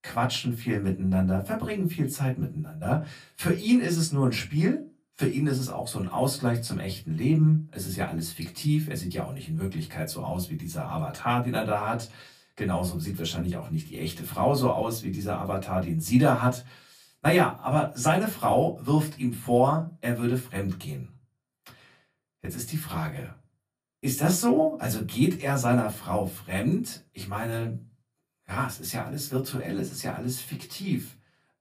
quatschen viel miteinander, verbringen viel Zeit miteinander. Für ihn ist es nur ein Spiel, für ihn ist es auch so ein Ausgleich zum echten Leben. Es ist ja alles fiktiv, er sieht ja auch nicht in Wirklichkeit so aus wie dieser Avatar, den er da hat. Genauso sieht wahrscheinlich auch nicht die echte Frau so aus wie dieser Avatar, den sie da hat. Naja, aber seine Frau wirft ihm vor, er würde fremd gehen. Jetzt ist die Frage, ist das so? Also, geht er seiner Frau fremd? Ich meine, ja, es ist ja alles virtuell, es ist ja alles fiktiv.